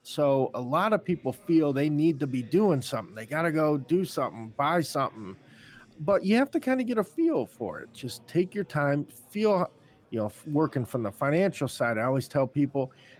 So, a lot of people feel they need to be doing something, they got to go do something, buy something. But you have to kind of get a feel for it, just take your time, feel you know, working from the financial side. I always tell people